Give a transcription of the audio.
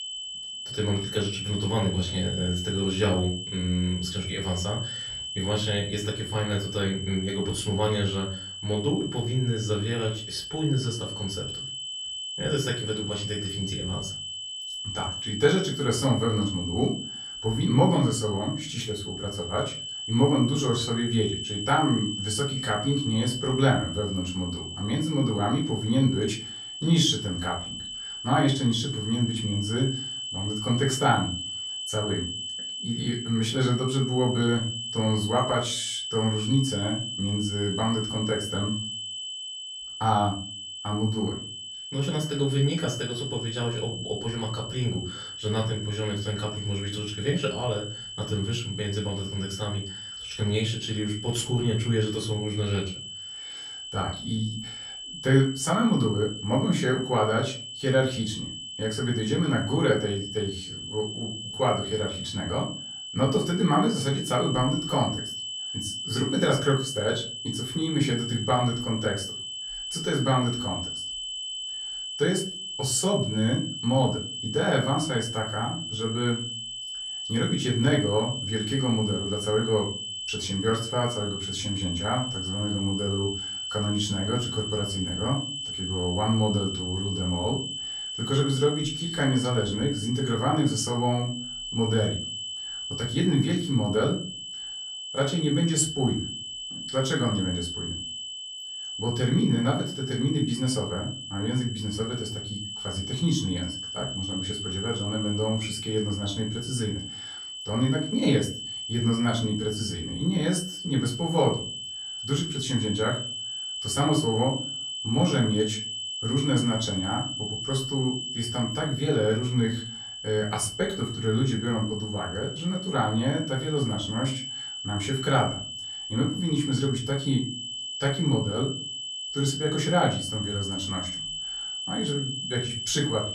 Tutaj mam kilka rzeczy wynotowanych właśnie z tego rozdziału z książki Evansa. I właśnie jest takie fajne tutaj jego podsumowanie, że moduły powinny zawierać spójny zestaw konceptów. Nie? To jest taki według właśnie tej definicji evanza. Tak, czyli te rzeczy, które są wewnątrz modułu, powin- mogą ze sobą ściśle współpracować i mogą dużo o sobie wiedzieć. Czyli tam wysoki coupling nie jest problemem wewnątrz modułu, a między modułami powinien być niższy ten kapling. No a jeszcze niższy powinien być między bounded kontekstami całymi. I myślę, że dobrze byłoby tą złapać tą różnicę między bounded kontekstem a, a modułem. No właśnie ona z tego wynika, z tego, co powiedziałeś o, o poziomach kaplingu, że na tym poziomie to ten kapling może być troszeczkę większy, ale na tym wyższym, między bounded kontekstami troszeczkę mniejszy, czyli już podskórnie czuję, że to są różne rzeczy. Tak, i te same moduły mogą się układać hierarchicznie. Jak sobie dojdziemy na górę tej, tej u, układu hierarchicznego, no to wtedy mamy w zasadzie cały bounded kontekst. Więc zróbmy teraz krok wstecz i cofnijmy się do tych bounded kontekstów. Co to jest bounded kontekst? To jest osobny model. Idea Evansa jest taka, żeby nie robić jednego wielkiego modelu dla całego przedsiębiorstwa, całego przedsięwzięcia, tak zwanego modelu kanonicznego czy korporacyjnego, takiego one model to rule them all, tylko żeby zrobić kilka niezależnych, zintegrowanych ze sobą modeli. Bo taki jeden wielki model raczej nie będzie spójny. Dlaczego on nie będzie spójny? Bo terminy, nawet te terminy biznesowe, a język biznesowy to jest taki quasi techniczny język, tak? Można by się spodziewać, że one będą wszystkie jednoznaczne i precyzyjne. To on jednak nie jest jednoznaczny i precyzyjny, i nie jest nie bez powodu. W dużych przedsięwzięciach to samo słowo może mieć różne znaczenia, bo po prostu jest tam tak wiele różnych aspektów, które ludzie biorą pod uwagę, że naturalnie ta wieloznaczność nam się wkrada. I my powinniśmy zrobić taki, taki model który sobie jakoś radzi z tą wieloznacznością. No i żeby jakiś przykład